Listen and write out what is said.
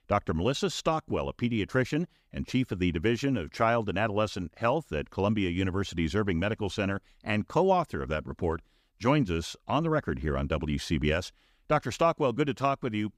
Dr. Melissa Stockwell, a pediatrician and chief of the Division of Child and Adolescent Health at Columbia University's Irving Medical Center and co author of that report, joins us on the record here on WCBS. Dr. Stockwell, good to talk with you.